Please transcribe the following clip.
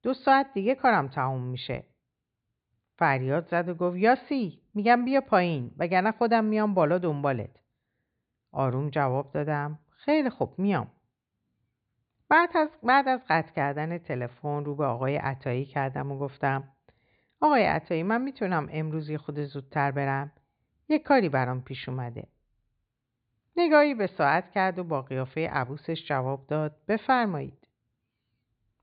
دو ساعت دیگه کارم تموم میشه فریاد زد و گفت یاسی میگم بیا پایین وگرنه خودم میام بالا دنبالت. آروم جواب دادم خیلی خوب میام. بعد از, بعد از قطع کردن تلفن رو به آقای عطایی کردم و گفتم آقای عطایی من میتونم امروز خود زودتر برم. یه کاری برام پیش اومده. نگاهی به ساعت کرد و با قیافه عبوسش جواب داد بفرمایید.